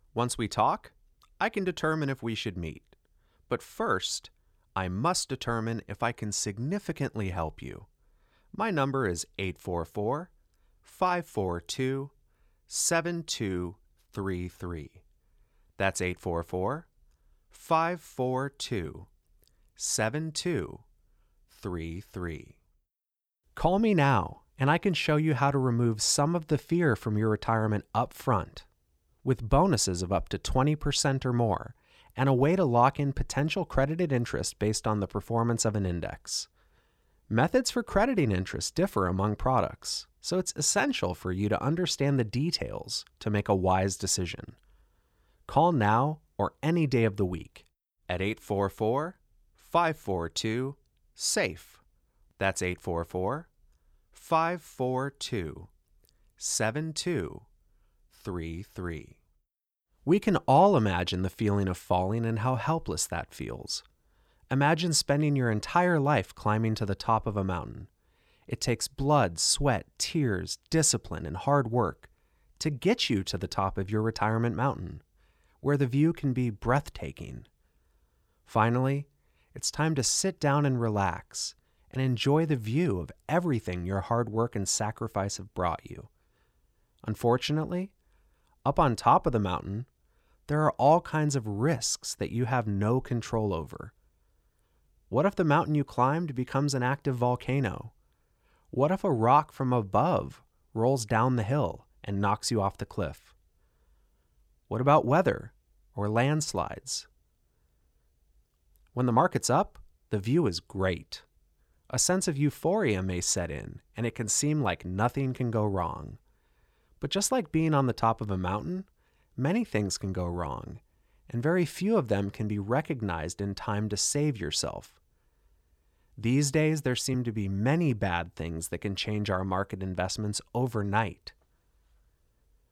Once we talk, I can determine if we should meet. But first, I must determine if I can significantly help you. My number is 844-542-7233. That's 844 844- 542 7233. Call me now and I can show you how to remove some of the fear from your retirement up front with bonuses of up to 20% or more and a way to lock in potential credited interest based on the performance of an index. Methods for crediting interest differ among products, so it's essential for you to understand the details to make a wise decision. Call now. Or any day of the week at 844 542 SAFE. That's 844 542 7233. We can all imagine the feeling of falling and how helpless that feels. Imagine spending your entire life climbing to the top of a mountain. It takes blood, sweat, tears, discipline, and hard work to get you to the top of your retirement mountain. Where the view can be breathtaking. Finally, it's time to sit down and relax and enjoy the view of everything your hard work and sacrifice have brought you. Unfortunately, up on top of the mountain, there are all kinds of risks that you have no control over. What if the mountain you climbed becomes an active volcano? What if a rock from above rolls down the hill and knocks you off the cliff? What about weather or landslides? When the market's up, the view is great. A sense of euphoria may set in, and it can seem like nothing can go wrong. But just like being on the top of a mountain, many things can go wrong, and very few of them can be recognized in time to save yourself. These days, there seem to be many bad things that can change our market investments overnight.